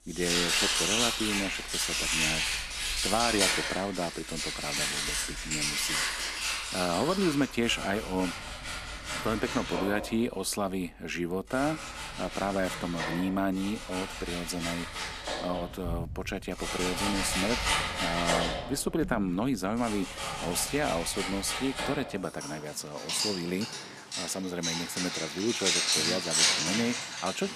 kde je všetko relatívne, všetko sa tak nejak tvári ako pravda a pri tomto pravda vôbec byť nemusí. Uh, hovorili sme tiež aj o veľmi peknom podujatí oslavy života, práve aj v tom vnímaní od, od počatia po prirodzenú smrť. Vystúpili tam mnohí zaujímaví hostia a osobnosti, ktoré teba tak najviac oslovili. Samozrejme, nechceme teraz vylúčovať, že kto viac alebo kto menej, ale čo